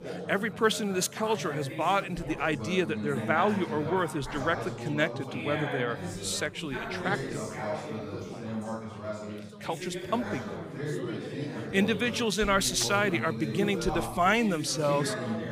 Every person in this culture has bought into the idea that their value or worth is directly connected to whether they are sexually attractive or not. Culture's pumping that. Individuals in our society are beginning to define themselves